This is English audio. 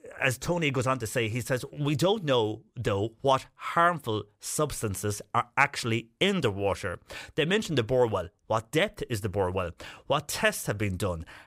As Tony goes on to say, he says, We don't know though what harmful substances are actually in the water. They mentioned the Borewell. What depth is the Borewell? What tests have been done?